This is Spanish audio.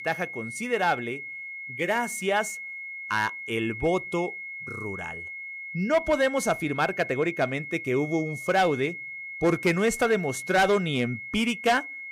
considerable gracias a el voto rural. No podemos afirmar categóricamente que hubo un fraude porque no está demostrado ni empírica